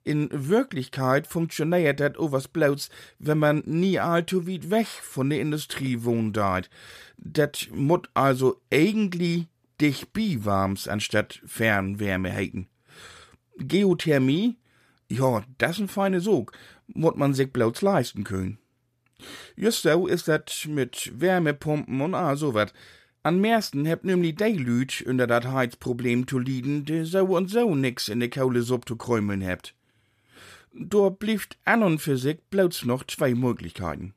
in Wirklichkeit funktioniert das Blöds, wenn man nie allzu weit weg von der Industrie wohnt. Dat. Das muss also eigentlich dich warms anstatt Fernwärme halten. Geothermie. Ja, das ist ein feine Sog, mot man sich bloß leisten können. Just so is dat mit Wärmepumpen und a wat. An meisten hebt nämlich die Lüüt, unter dat Heizproblem zu lieden, de so und so nix in de Kohle zu to kräumeln hebt. Doa blieft anon für sich bloß noch zwei Möglichkeiten.